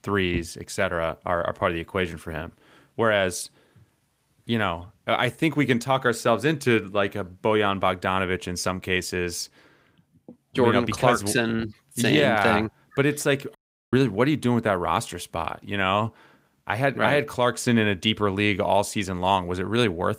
threes, etc., cetera, are, are part of the equation for him. Whereas, you know, I think we can talk ourselves into like a Boyan Bogdanovich in some cases. Jordan you know, because, Clarkson, same yeah, thing. But it's like, really? What are you doing with that roster spot? You know, I had right. I had Clarkson in a deeper league all season long. Was it really